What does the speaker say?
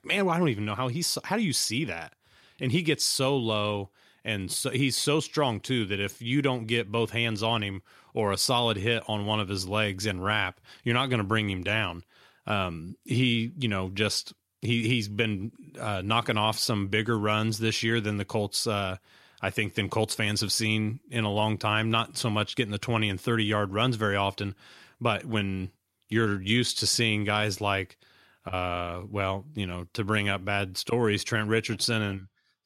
man, well, I don't even know how he's, how do you see that? And he gets so low, and so, he's so strong too that if you don't get both hands on him or a solid hit on one of his legs in rap, you're not going to bring him down. Um, he, you know, just, he, he's been uh, knocking off some bigger runs this year than the Colts. Uh, I think them Colts fans have seen in a long time, not so much getting the 20 and 30 yard runs very often, but when you're used to seeing guys like uh, well, you know to bring up bad stories, Trent Richardson and